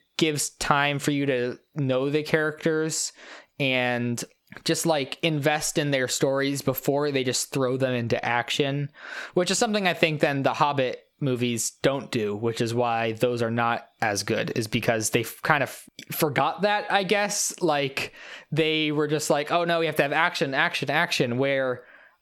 gives time for you to know the characters and just like invest in their stories before they just throw them into action. Which is something I think then the Hobbit movies don't do, which is why those are not as good. Is because they f- kind of f- forgot that I guess. Like they were just like, oh no, we have to have action, action, action. Where